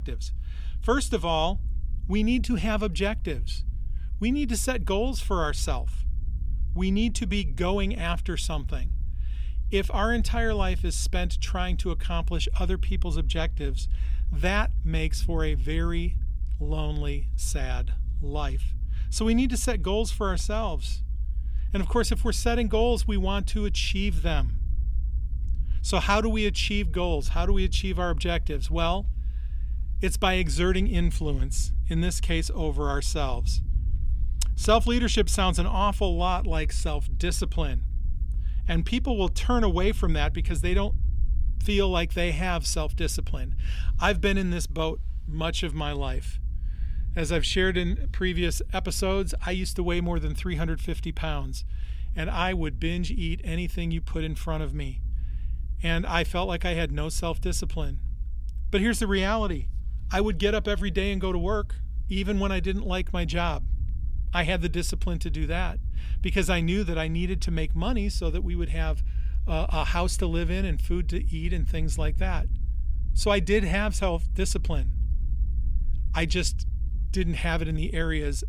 First of all, we need to have objectives. We need to set goals for ourselves. We need to be going after something. If our entire life is spent trying to accomplish other people's objectives, that makes for a very lonely, sad life. So we need to set goals for ourselves. And of course, if we're setting goals, we want to achieve them. So, how do we achieve goals? How do we achieve our objectives? Well, it's by exerting influence, in this case, over ourselves. Self leadership sounds an awful lot like self discipline. And people will turn away from that because they don't feel like they have self discipline. I've been in this boat much of my life. As I've shared in previous episodes, I used to weigh more than 350 pounds, and I would binge eat anything you put in front of me. And I felt like I had no self discipline. But here's the reality I would get up every day and go to work, even when I didn't like my job. I had the discipline to do that because I knew that I needed to make money so that we would have a house to live in and food to eat and things like that. So I did have self discipline. I just didn't have it in the areas